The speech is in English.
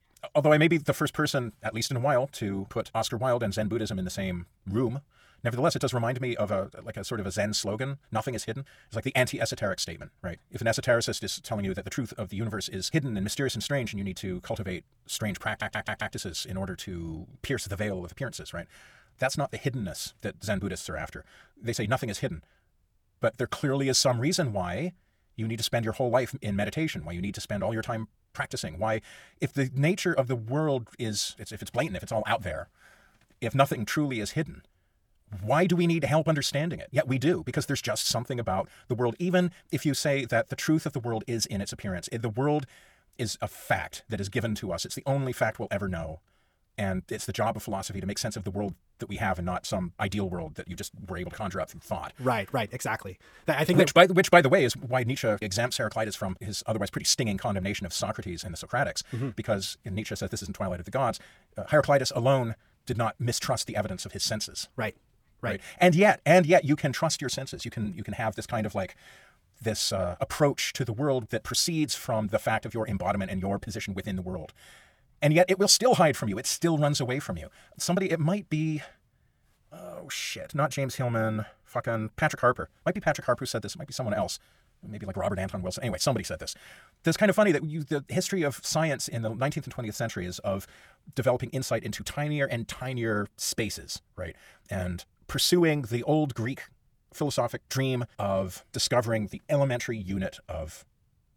Although I may be the first person at least in a while to put Oscar Wilde and Zen Buddhism in the same room nevertheless it does remind me of a like a sort of a Zen slogan nothing is hidden it's like the anti-esoteric statement right if an esotericist is telling you that the truth of the universe is hidden and mysterious and strange and you need to cultivate strange practices in order to pierce the veil of appearances right that's not the hiddenness that Zen Buddhists are after. They say nothing is hidden, but there clearly is some reason why you need to spend your whole life in meditation, why you need to spend all your time practicing, why, if the nature of the world is, it's, if it's blatant, if it's all out there, if nothing truly is hidden why do we need help understanding it? yet we do, because there's just something about the world even, if you say that the truth of the world is in its appearance. It, the world is a fact that is given to us. it's the only fact we'll ever know. and it's the job of philosophy to make sense of the world that we have and not some ideal world that you just were able to conjure up from thought. right, right, exactly. That I think which that... by the, which, by the way, is why Nietzsche exempts Heraclitus from his otherwise pretty stinging condemnation of Socrates and the Socratics, mm-hmm. because Nietzsche says this isn't Twilight of the Gods. Uh, Heraclitus alone did not mistrust the evidence of his senses. Right. right. Right. And yet, and yet, you can trust your senses. You can you can have this kind of like. This uh, approach to the world that proceeds from the fact of your embodiment and your position within the world. And yet it will still hide from you. It still runs away from you. Somebody, it might be, oh shit, not James Hillman, fucking Patrick Harper. Might be Patrick Harper who said this. It might be someone else. Maybe like Robert Anton Wilson. Anyway, somebody said this. It's kind of funny that you, the history of science in the 19th and 20th centuries of developing insight into tinier and tinier spaces, right? And pursuing the old Greek philosophic dream of discovering the elementary unit of